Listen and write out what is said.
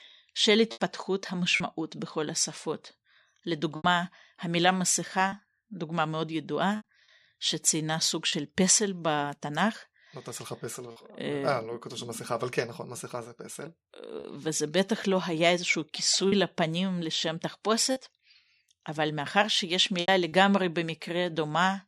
של התפתחות המשמעות בכל השפות. לדוגמה, המילה מסכה, דוגמה מאוד ידועה, שציינה סוג של פסל בתנ״ך. לא תעשה לך פסל, לא כתוב של מסכה, אבל כן, נכון, מסכה זה פסל. וזה בטח לא היה איזשהו כיסוי לפנים לשם תחפושת, אבל מאחר שיש מילה לגמרי במקרה דומה